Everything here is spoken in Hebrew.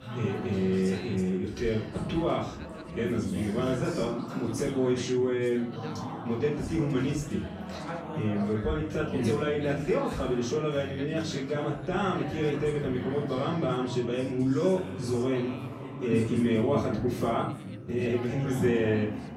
יותר פתוח, כן? אז במובן הזה אתה מוצא בו איזשהו מודל דתי הומניסטי. אבל פה אני קצת רוצה אין. אולי לאתגר אותך ולשאול הרי אני מניח שגם אתה מכיר היטב את המקומות ברמב״ם שבהם הוא לא זורם uh, עם רוח התקופה uh, בין אם זה